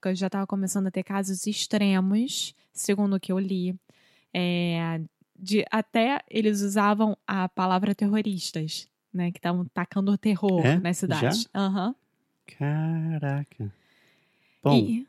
Já estava começando a ter casos extremos, segundo o que eu li. É, de, até eles usavam a palavra terroristas, né? Que estavam tacando o terror é? na cidade. Uhum. Caraca! Bom... E,